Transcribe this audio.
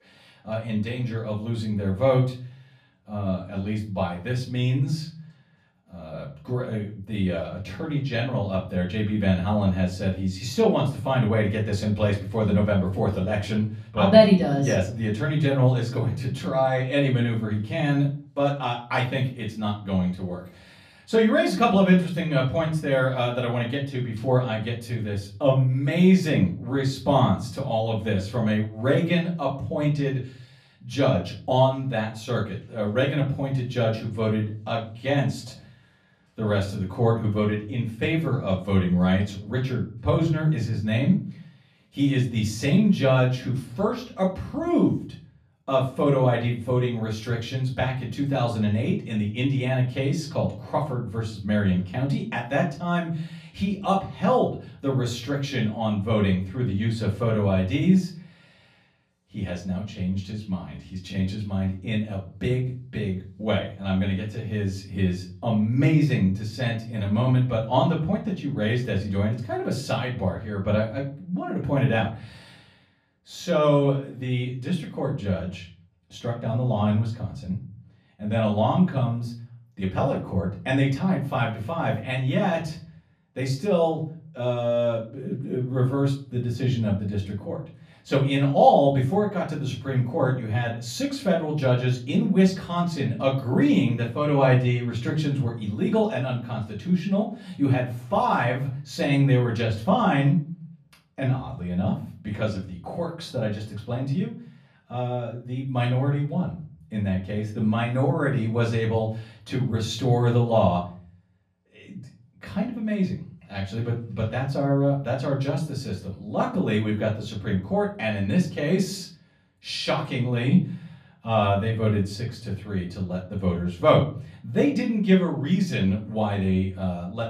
uh, in danger of losing their vote, uh, at least by this means. Uh, the uh, attorney general up there, J.B. Van Hollen, has said he's, he still wants to find a way to get this in place before the November 4th election. But I'll bet he does. Yes, the attorney general is going to try any maneuver he can, but uh, I think it's not going to work. So you raise a couple of interesting uh, points there uh, that I want to get to before I get to this amazing response to all of this from a Reagan appointed judge on that circuit. A Reagan appointed judge who voted against the rest of the court who voted in favor of voting rights. Richard Posner is his name. He is the same judge who first approved of photo id voting restrictions back in 2008 in the Indiana case called Crawford versus Marion County at that time he upheld the restriction on voting through the use of photo ids he has now changed his mind he's changed his mind in a big big way and i'm going to get to his his amazing dissent in a moment but on the point that you raised as you it's kind of a sidebar here but i, I wanted to point it out so, the district court judge struck down the law in Wisconsin, and then along comes the appellate court, and they tied five to five, and yet they still uh, reversed the decision of the district court. So, in all, before it got to the Supreme Court, you had six federal judges in Wisconsin agreeing that photo ID restrictions were illegal and unconstitutional. You had five saying they were just fine, and oddly enough, because of the quirks that I just explained to you, uh, the minority won in that case. The minority was able to restore the law. It, kind of amazing, actually. But but that's our uh, that's our justice system. Luckily, we've got the Supreme Court, and in this case, shockingly, uh, they voted six to three to let the voters vote. They didn't give a reason why they uh,